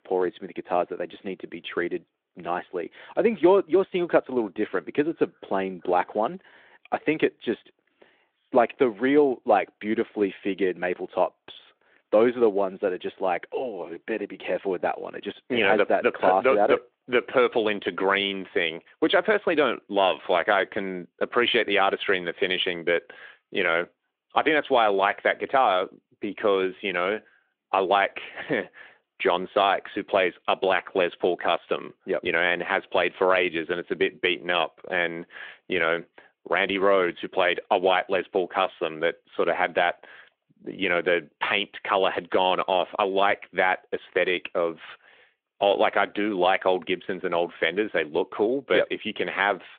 poor Smith guitars that they just need to be treated nicely. I think your your single cut's a little different because it's a plain black one. I think it just, like the real, like beautifully figured maple tops, those are the ones that are just like, oh, we better be careful with that one. It just it you know, has the, that the, class the, about the, it. The purple into green thing, which I personally don't love. Like I can appreciate the artistry and the finishing, but you know. I think that's why I like that guitar because, you know, I like John Sykes, who plays a black Les Paul Custom, yep. you know, and has played for ages and it's a bit beaten up. And, you know, Randy Rhodes, who played a white Les Paul Custom that sort of had that, you know, the paint color had gone off. I like that aesthetic of, like, I do like old Gibsons and old Fenders. They look cool, but yep. if you can have